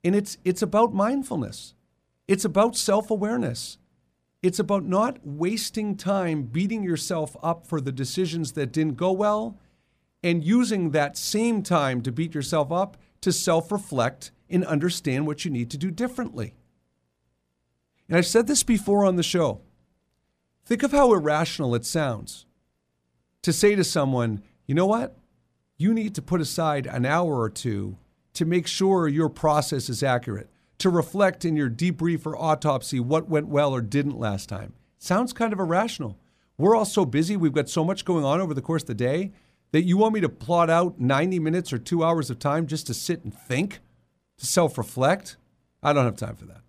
And it's, it's about mindfulness. It's about self awareness. It's about not wasting time beating yourself up for the decisions that didn't go well and using that same time to beat yourself up to self reflect and understand what you need to do differently. And I've said this before on the show think of how irrational it sounds to say to someone, you know what? You need to put aside an hour or two. To make sure your process is accurate, to reflect in your debrief or autopsy what went well or didn't last time. Sounds kind of irrational. We're all so busy, we've got so much going on over the course of the day that you want me to plot out 90 minutes or two hours of time just to sit and think, to self reflect? I don't have time for that.